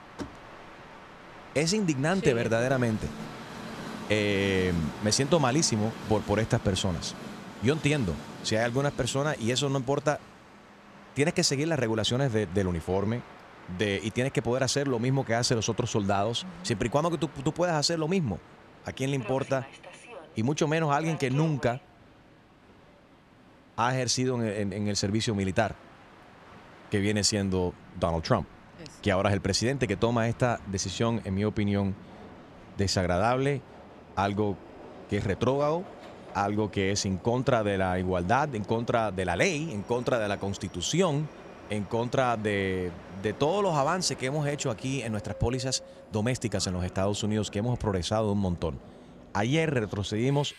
Es indignante sí, verdaderamente. Sí. Eh, me siento malísimo por, por estas personas. Yo entiendo, si hay algunas personas, y eso no importa, tienes que seguir las regulaciones de, del uniforme de, y tienes que poder hacer lo mismo que hacen los otros soldados, uh-huh. siempre y cuando tú, tú puedas hacer lo mismo. ¿A quién le importa? Y mucho menos a alguien que nunca ha ejercido en, en, en el servicio militar que viene siendo Donald Trump, que ahora es el presidente que toma esta decisión, en mi opinión, desagradable, algo que es retrógado, algo que es en contra de la igualdad, en contra de la ley, en contra de la constitución, en contra de, de todos los avances que hemos hecho aquí en nuestras pólizas domésticas en los Estados Unidos, que hemos progresado un montón. Ayer retrocedimos